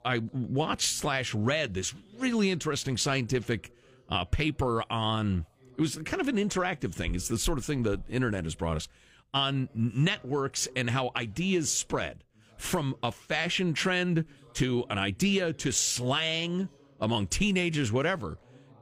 I watched slash read this really interesting scientific uh, paper on... It was kind of an interactive thing. It's the sort of thing the Internet has brought us on networks and how ideas spread from a fashion trend to an idea to slang among teenagers, whatever.